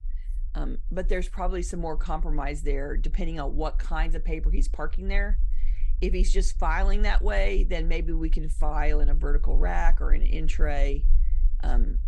Um, but there's probably some more compromise there, depending on what kinds of paper he's parking there. If he's just filing that way, then maybe we can file in a vertical rack or an in tray, um,